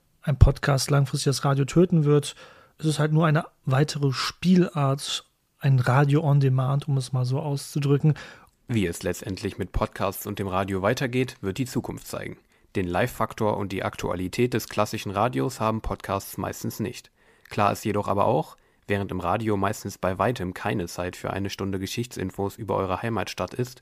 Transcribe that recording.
ein Podcast langfristig das Radio töten wird. Es ist halt nur eine weitere Spielart, ein Radio on Demand, um es mal so auszudrücken. Wie es letztendlich mit Podcasts und dem Radio weitergeht, wird die Zukunft zeigen. Den Live-Faktor und die Aktualität des klassischen Radios haben Podcasts meistens nicht. Klar ist jedoch aber auch, während im Radio meistens bei weitem keine Zeit für eine Stunde Geschichtsinfos über eure Heimatstadt ist,